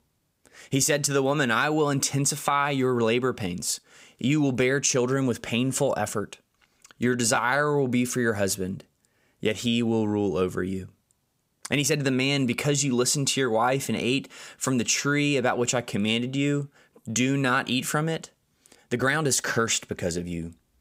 He said to the woman, I will intensify your labor pains. You will bear children with painful effort. Your desire will be for your husband. Yet he will rule over you. And he said to the man, Because you listened to your wife and ate from the tree about which I commanded you, do not eat from it. The ground is cursed because of you.